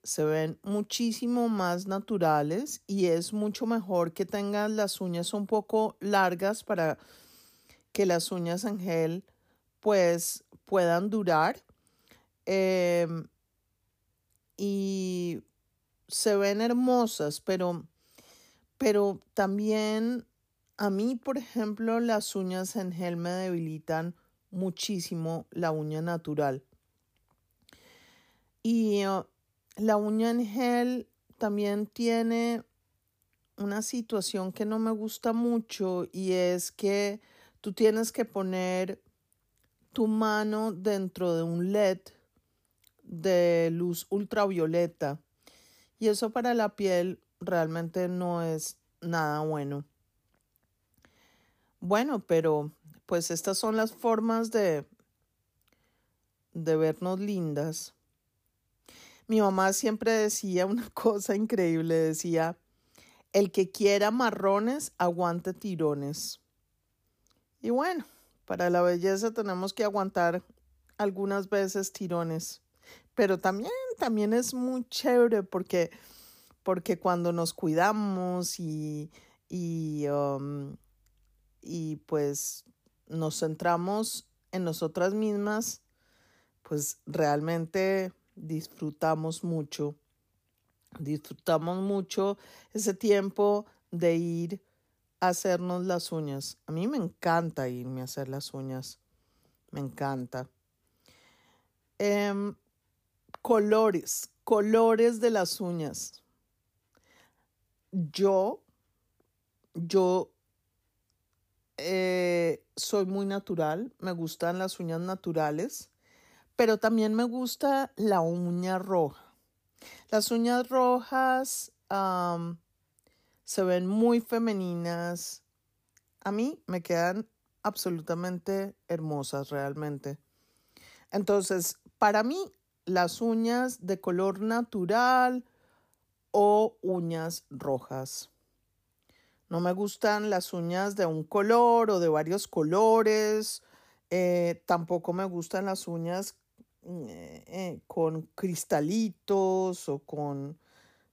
se ven muchísimo más naturales y es mucho mejor que tengan las uñas un poco largas para que las uñas en gel pues puedan durar. Eh, y se ven hermosas, pero, pero también a mí, por ejemplo, las uñas en gel me debilitan muchísimo la uña natural y uh, la uña en gel también tiene una situación que no me gusta mucho y es que tú tienes que poner tu mano dentro de un led de luz ultravioleta y eso para la piel realmente no es nada bueno bueno pero pues estas son las formas de. de vernos lindas. Mi mamá siempre decía una cosa increíble. Decía: el que quiera marrones, aguante tirones. Y bueno, para la belleza tenemos que aguantar algunas veces tirones. Pero también, también es muy chévere porque. porque cuando nos cuidamos y. y, um, y pues nos centramos en nosotras mismas pues realmente disfrutamos mucho disfrutamos mucho ese tiempo de ir a hacernos las uñas a mí me encanta irme a hacer las uñas me encanta eh, colores colores de las uñas yo yo eh, soy muy natural me gustan las uñas naturales pero también me gusta la uña roja las uñas rojas um, se ven muy femeninas a mí me quedan absolutamente hermosas realmente entonces para mí las uñas de color natural o uñas rojas no me gustan las uñas de un color o de varios colores. Eh, tampoco me gustan las uñas eh, eh, con cristalitos o con